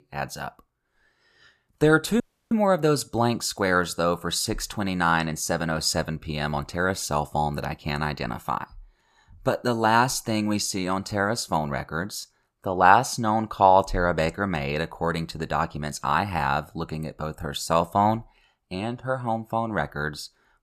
adds up there are two more of those blank squares though for 6.29 and 7.07 p.m on tara's cell phone that i can't identify but the last thing we see on tara's phone records the last known call tara baker made according to the documents i have looking at both her cell phone and her home phone records